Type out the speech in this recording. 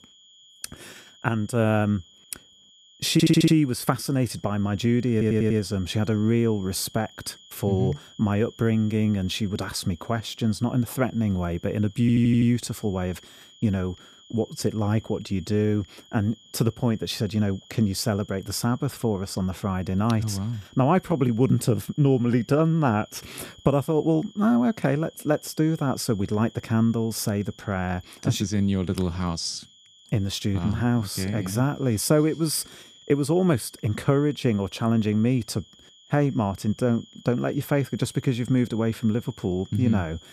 and um she was fascinated by my judaism she had a real respect for mm-hmm. my upbringing and she would ask me questions not in a threatening way but in a beautiful way of you know What's it like? What do you do? And to the point that she said, "You know, can you celebrate the Sabbath for us on the Friday night?" Oh, wow. Now, I probably wouldn't have normally done that, but I thought, "Well, no, oh, okay, let's let's do that." So we'd light the candles, say the prayer. This and she's in your little house, in the student wow, house, okay, exactly. Yeah. So it was, it was almost encouraging or challenging me to, "Hey, Martin, don't don't let your faith go just because you've moved away from Liverpool, mm-hmm. you know."